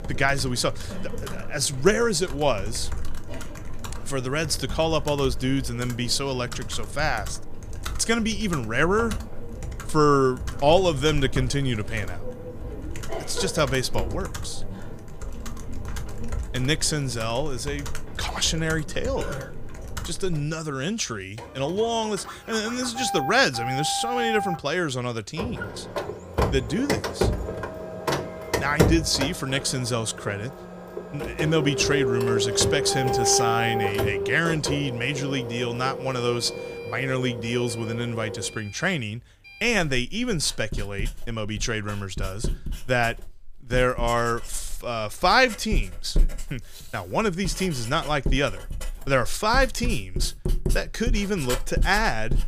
the guys that we saw. As rare as it was for the Reds to call up all those dudes and then be so electric so fast, it's going to be even rarer for all of them to continue to pan out. That's just how baseball works. And Nick Senzel is a. Cautionary tale there. Just another entry in a long list. And this is just the Reds. I mean, there's so many different players on other teams that do this. Now, I did see for Nixon's Senzel's credit, MLB Trade Rumors expects him to sign a, a guaranteed major league deal, not one of those minor league deals with an invite to spring training. And they even speculate, MOB Trade Rumors does, that there are f- uh, five teams. Now, one of these teams is not like the other, but there are five teams that could even look to add